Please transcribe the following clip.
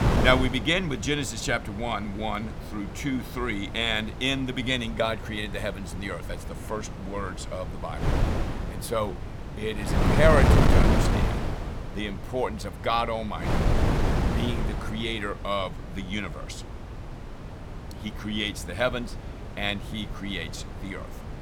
Now we begin with Genesis chapter 1, 1 through 2, 3. And in the beginning, God created the heavens and the earth. That's the first words of the Bible. And so it is imperative to understand the importance of God Almighty being the creator of the universe. He creates the heavens and he creates the earth.